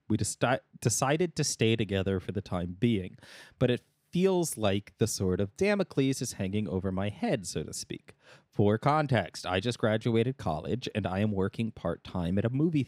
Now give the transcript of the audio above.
we just deci- decided to stay together for the time being but it Feels like the sword of Damocles is hanging over my head, so to speak. For context, I just graduated college and I am working part time at a movie